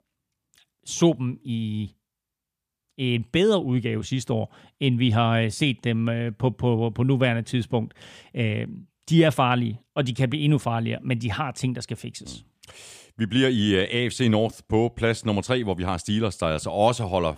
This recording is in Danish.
så dem i en bedre udgave sidste år, end vi har set dem på, på, på, nuværende tidspunkt. De er farlige, og de kan blive endnu farligere, men de har ting, der skal fixes. Vi bliver i AFC North på plads nummer tre, hvor vi har Steelers, der altså også holder